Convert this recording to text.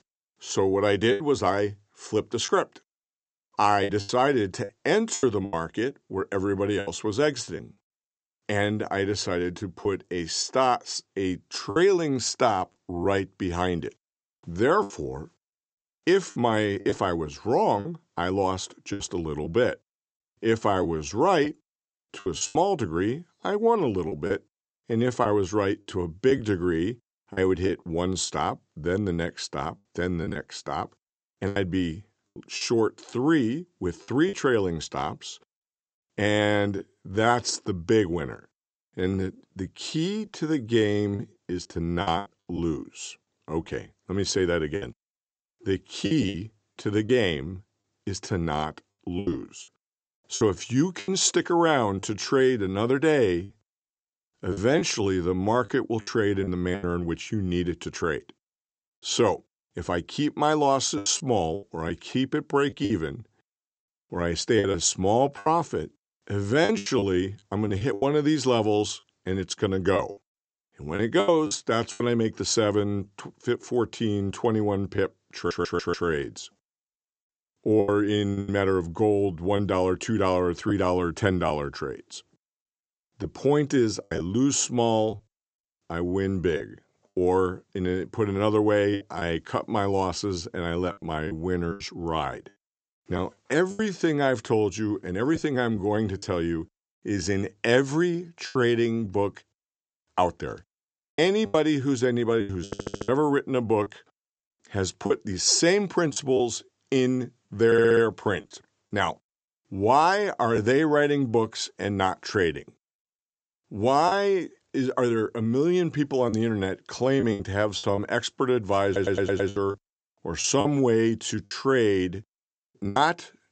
so what i did was i flip the script. I decided to enter the market where everybody else was exiting and I decided to put a stops, a trailing stop right behind it. Therefore, if my if I was wrong, I lost just a little bit. If I was right to a small degree, I won a little bit and if I was right to a big degree, I would hit one stop, then the next stop, then the next stop. And I'd be short three with three trailing stops. And that's the big winner. And the the key to the game is to not lose. Okay, let me say that again. The key to the game is to not lose. So if you can stick around to trade another day, eventually the market will trade in the manner in which you need it to trade. So. If I keep my losses small or I keep it break even or I stay at a small profit, eventually I'm going to hit one of these levels and it's going to go. And when it goes, that's when I make the seven, 14, 21 pip trades. Or in matter of gold, $1, $2, $3, $10 trades. The point is, I lose small, I win big. Or, in a, put another way, I cut my losses and I let my winners ride. Now, everything I've told you and everything I'm going to tell you is in every trading book out there. Anybody who's anybody who's ever written a book has put these same principles in their print. Now, why are they writing books and not trading? Why? Is, are there a million people on the internet claiming to have some expert advisor or some way to trade not